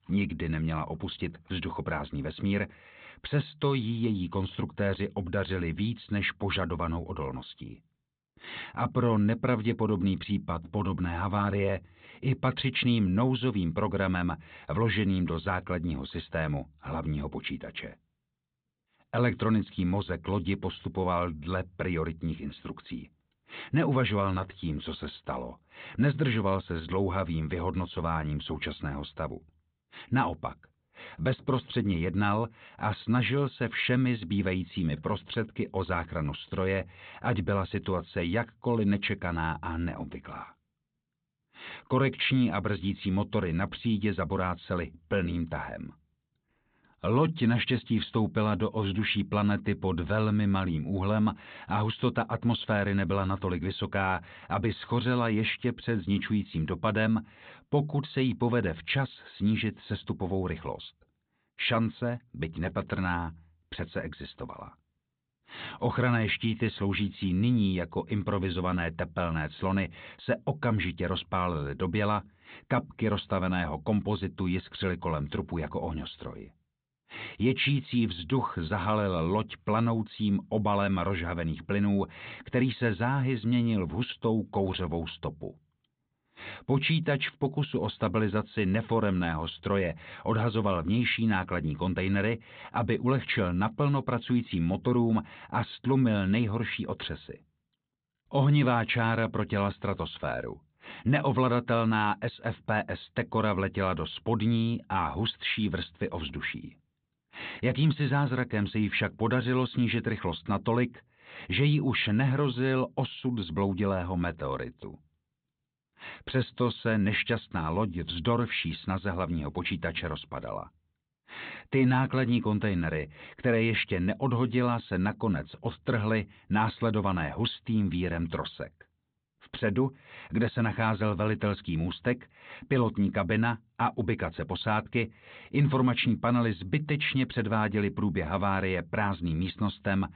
nikdy neměla opustit vzduchoprázdný vesmír, přesto ji její konstruktéři obdařili víc než požadovanou odolností. A pro nepravděpodobný případ podobné havárie i patřičným nouzovým programem vloženým do základního systému hlavního počítače. Elektronický mozek lodi postupoval dle prioritních instrukcí. Neuvažoval nad tím, co se stalo. Nezdržoval se s dlouhavým vyhodnocováním současného stavu. Naopak, Bezprostředně jednal a snažil se všemi zbývajícími prostředky o záchranu stroje, ať byla situace jakkoliv nečekaná a neobvyklá. Korekční a brzdící motory na přídě zaborácely plným tahem. Loď naštěstí vstoupila do ovzduší planety pod velmi malým úhlem a hustota atmosféry nebyla natolik vysoká, aby schořela ještě před zničujícím dopadem, pokud se jí povede včas snížit sestupovou rychlost. Šance, byť nepatrná, přece existovala. Ochranné štíty sloužící nyní jako improvizované tepelné slony se okamžitě rozpálily do běla, kapky rozstaveného kompozitu jiskřily kolem trupu jako ohňostroj. Ječící vzduch zahalil loď planoucím obalem rozhavených plynů, který se záhy změnil v hustou kouřovou stopu. Počítač v pokusu o stabilizaci neforemného stroje odhazoval vnější nákladní kontejnery, aby ulehčil naplno pracujícím motorům a stlumil nejhorší otřesy. Ohnivá čára protěla stratosféru. Neovladatelná SFPS tekora vletěla do spodní a hustší vrstvy ovzduší. Jakýmsi zázrakem se jí však podařilo snížit rychlost natolik, že jí už nehrozil osud zbloudilého meteoritu. Přesto se nešťastná loď vzdor vší snaze hlavního počítače rozpadala. Ty nákladní kontejnery, které ještě neodhodila, se nakonec odtrhly následované hustým vírem trosek. Vpředu, kde se nacházel velitelský můstek, pilotní kabina a ubikace posádky, informační panely zbytečně předváděly průběh havárie prázdným místnostem